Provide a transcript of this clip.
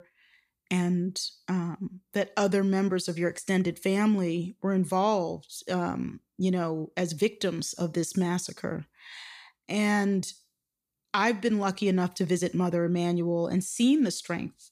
and um, that other members of your extended family were involved um, you know as victims of this massacre and i've been lucky enough to visit mother emmanuel and seen the strength